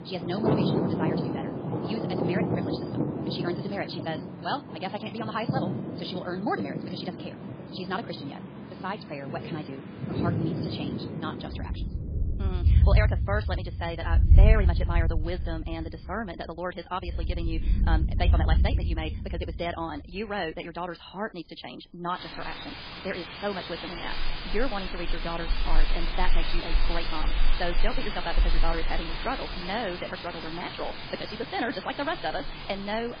She has no motivation or desire to do better. We use a demerit privilege system. When she earns a demerit, she says, Well, I guess I can't be on the highest level. So, she will earn more demerits because she doesn't care. She is not a Christian yet. Besides prayer, what can I do? Her heart needs to change, not just her actions. Mm. Well, Erica, first, let me just say that I very much admire the wisdom and the discernment that the Lord has obviously given you um, based on that last statement you made because it was dead on. You wrote that your daughter's heart needs to change, not just her actions. There is so much wisdom in that. You're wanting to reach your daughter's heart, and that makes you a great mom. So don't beat yourself up because your daughter is having these struggles. Know that her struggles are natural because she's a sinner, just like the rest of us. And know